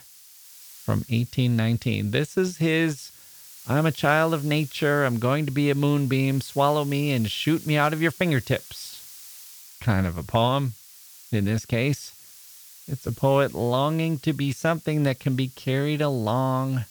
from 1819. This is his. I'm a child of nature. I'm going to be a moonbeam. Swallow me and shoot me out of your fingertips. Kind of a poem in this case. It's a poet longing to be something that can be carried along